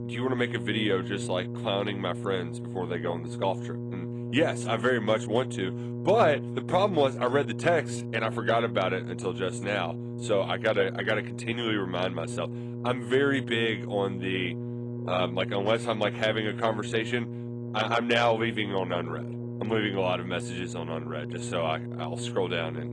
do you want to make a video just like clowning my friends before they go on this golf trip? And yes, I very much want to. But the problem was I read the text and I forgot about it until just now. So I gotta I gotta continually remind myself. I'm very big on the um like unless I'm like having a conversation, I, I'm now leaving on unread. I'm leaving a lot of messages on unread just so I I'll scroll down and,